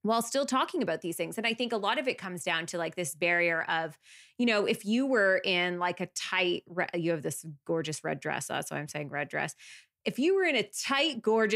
while still talking about these things? And I think a lot of it comes down to like this barrier of, you know, if you were in like a tight, re- you have this gorgeous red dress. So that's why I'm saying red dress. If you were in a tight,